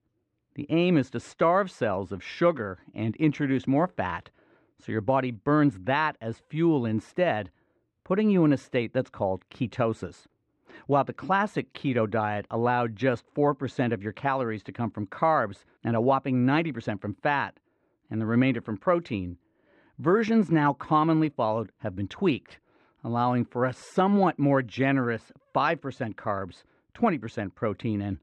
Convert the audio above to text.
The aim is to starve cells of sugar and introduce more fat, so your body burns that as fuel instead, putting you in a state that's called ketosis. While the classic keto diet allowed just 4% of your calories to come from carbs and a whopping 90% from fat and the remainder from protein, versions now commonly followed have been tweaked, allowing for a somewhat more generous, 5% carbs, 20% protein, and